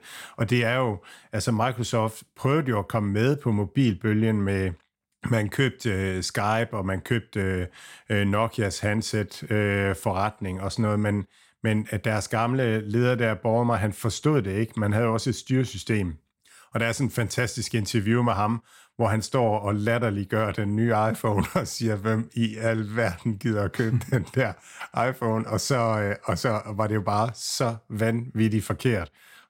Og det er jo, altså Microsoft prøvede jo at komme med på mobilbølgen med... Man købte Skype, og man købte Nokias handset forretning og sådan noget, men, men deres gamle leder der, Borger, han forstod det ikke. Man havde også et styresystem. Og der er sådan en fantastisk interview med ham, hvor han står og gør den nye iPhone og siger, hvem i verden gider at købe den der iPhone? Og så, og så var det jo bare så vanvittigt forkert